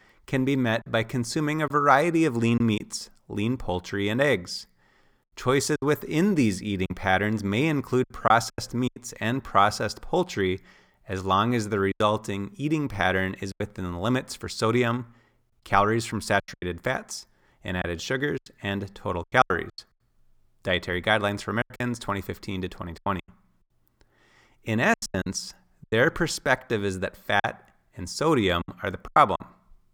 can be met by consuming a variety of lean meats Lean poultry and eggs. Choices within these eating patterns may include processed meats and processed poultry as long as the resulting eating pattern is within the limits for sodium, calories from saturated fats and added sugars, and total calories. Dietary Guidelines for Americans, 2015 to 2020. In essence, their perspective is that fat and sodium are the problem.